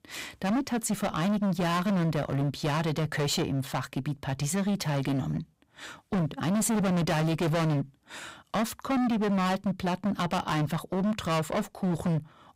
Damit hat sie vor einigen Jahren an der Olympiade der Köche im Fachgebiet Patisserie teilgenommen und eine Silbermedaille gewonnen. Oft kommen die bemalten Platten aber einfach obendrauf auf Kuchen.